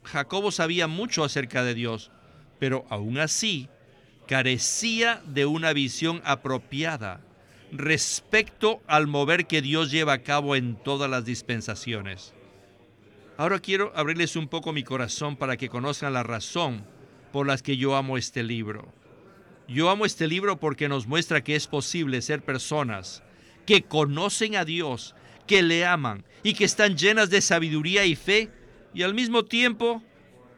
Jacobo sabía mucho acerca de Dios, pero aún así carecía de una visión apropiada respecto al mover que Dios lleva a cabo en todas las dispensaciones. Ahora quiero abrirles un poco mi corazón para que conozcan la razón por las que yo amo este libro. Yo amo este libro porque nos muestra que es posible ser personas que conocen a Dios, que le aman y que están llenas de sabiduría y fe y al mismo tiempo